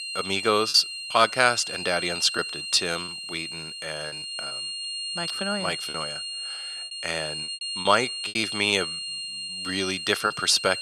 Amigos podcast and Daddy Unscripted. Tim Wheaton and um, Mike Finoya. Mike Finoya, and Mike gave me a really different